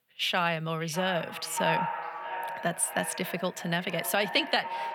shy and more reserved. So that's that's difficult to navigate. So I think that